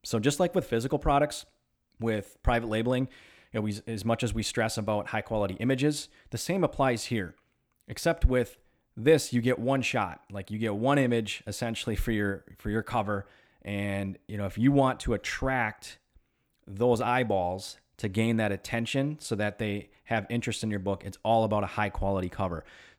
so just like with physical products with private labeling as much as we stress about high quality images the same applies here except with this you get one shot like you get one image essentially for your for your cover and you know if you want to attract those eyeballs to gain that attention so that they have interest in your book it's all about a high quality cover